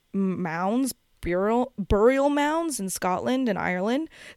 mounds burial burial mounds in Scotland and Ireland